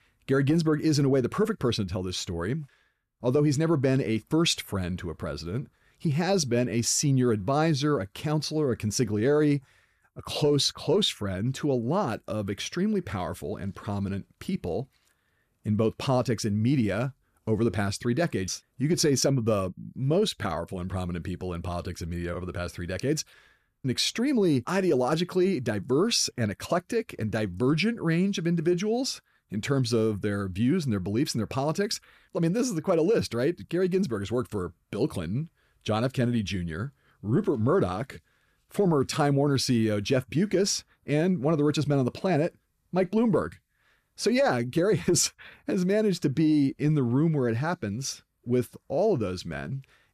Gary Ginsburg is, in a way, the perfect person to tell this story. Although he's never been a first friend to a president, he has been a senior advisor, a counselor, a consigliere, a close, close friend to a lot of extremely powerful and prominent people in both politics and media over the past three decades. You could say some of the most powerful and prominent people in politics and media over the past three decades an extremely ideologically diverse and eclectic and divergent range of individuals in terms of their views and their beliefs and their politics i mean this is quite a list right gary ginsburg has worked for bill clinton john f kennedy jr rupert murdoch former time warner ceo jeff buchus and one of the richest men on the planet mike bloomberg so yeah gary has, has managed to be in the room where it happens with all of those men